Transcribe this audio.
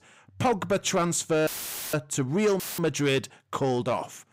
Pogba transfer to Real Madrid called off,